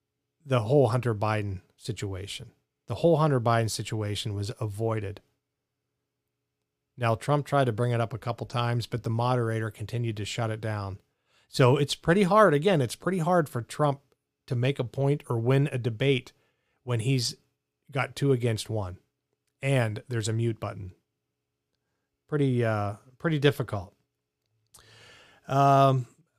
the whole Hunter Biden situation. The whole Hunter Biden situation was avoided. Now Trump tried to bring it up a couple times, but the moderator continued to shut it down. So it's pretty hard. Again, it's pretty hard for Trump to make a point or win a debate when he's got two against one and there's a mute button pretty uh, pretty difficult um,